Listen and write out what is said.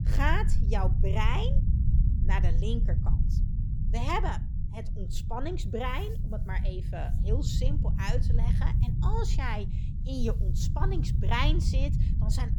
gaat jouw brein naar de linkerkant. We hebben het ontspanningsbrein, om het maar even heel simpel uit te leggen. En als jij in je ontspanningsbrein zit, dan zijn